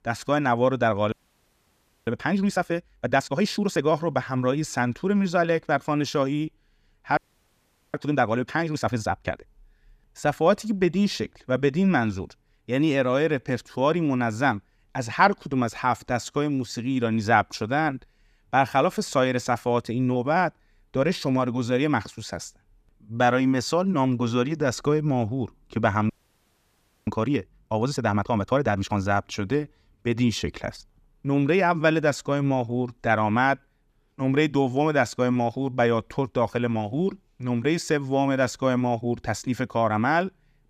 دستگاه نوار رو در قالب پنج روی صفحه و دستگاه های شور و سگاه رو به همراهی سنتور میرزا علی اکبر شاهی هر کدوم در قالب 5 روی صفحه ضبط کرده صفحاتی که بدین شکل و بدین منظور یعنی ارائه رپرتواری منظم از هر کدوم از هفت دستگاه موسیقی ایرانی ضبط شدند برخلاف سایر صفحات این نوبت داره شمارگذاری مخصوص هستند. برای مثال نامگذاری دستگاه ماهور که به همکاری آواز سد و تار درویشکان ضبط شده بدین شکل است نمره اول دستگاه ماهور درآمد نمره دوم دستگاه ماهور یا ترک داخل ماهور نمره سوم دستگاه ماهور تصنیف کارعمل